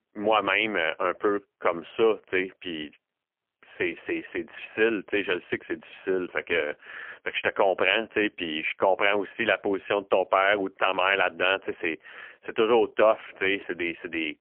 moi-même un peu comme ça, tu sais, c'est, c'est, c'est difficile, je le sais que c'est difficile, fait que, fait que je te comprends, et puis je comprends aussi la position de ton père ou de ta mère là-dedans, c'est, c'est toujours tough, c'est des, c'est des